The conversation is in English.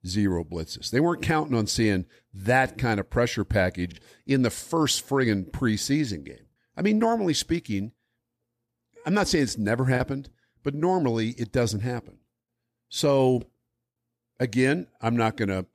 zero blitzes they weren't counting on seeing that kind of pressure package in the first friggin' preseason game i mean normally speaking i'm not saying it's never happened but normally it doesn't happen so again i'm not gonna